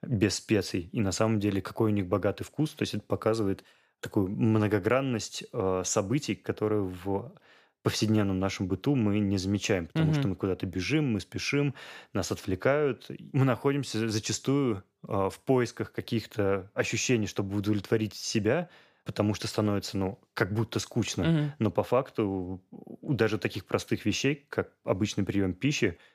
без специй, и на самом деле какой у них богатый вкус, то есть это показывает такую многогранность событий, которые в повседневном нашем быту мы не замечаем, потому uh-huh. что мы куда-то бежим, мы спешим, нас отвлекают, мы находимся зачастую в поисках каких-то ощущений, чтобы удовлетворить себя, потому что становится, ну, как будто скучно, uh-huh. но по факту у даже таких простых вещей, как обычный прием пищи,